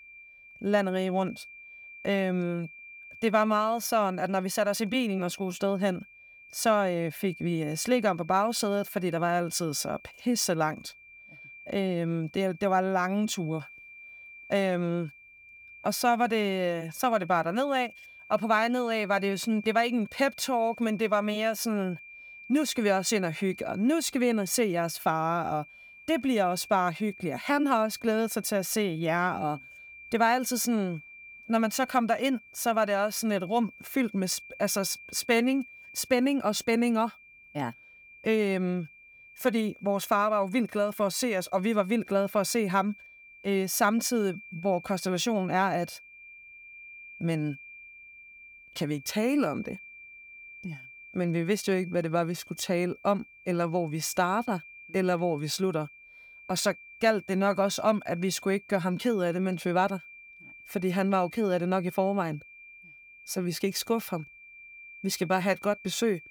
landerig rundt. Øhm, det var meget sådan, at når vi satte os i bilen og skulle sted hen, så øh, fik vi slik om på bagsædet, fordi der var altid så pisse langt. Ja. Øhm, det, det var lange ture. Øhm, og så var det, så var det bare der af. Og på vej nedad var det jo sådan, det var ikke en pep-talk, men det var mere sådan, nu skal vi også ind og hygge, og nu skal vi ind og se jeres far, og det bliver også bare hyggeligt, og han har også glædet sig til at se jer, og det var altid sådan, når man så kom der ind, så var det også sådan et rum fyldt med spænding, spænding og spændinger. Ja. Øhm, fordi vores far var jo vildt glad for at se os, og vi var vildt glade for at se ham. Æ, samtidig, hvor konstellationen er, at. Men. Kan vi ikke tale om det? Ja. Men vi vidste jo ikke, hvad det var, vi skulle tale om, eller hvor vi starter, mm. eller hvor vi slutter. Og så galt det nok også om, at vi skulle ikke gøre ham ked af det, mens vi var der. Nej. Fordi han var jo ked af det nok i forvejen. Ja. Så vi skal ikke skuffe ham. Vi skal bare have et godt besøg.